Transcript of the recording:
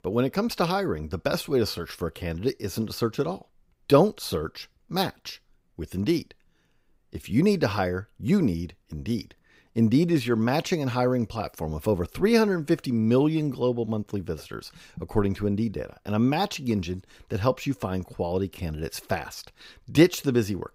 But when it comes to hiring, the best way to search for a candidate isn't to search at all. Don't search match with Indeed. If you need to hire, you need Indeed. Indeed is your matching and hiring platform with over 350 million global monthly visitors, according to Indeed data, and a matching engine that helps you find quality candidates fast. Ditch the busy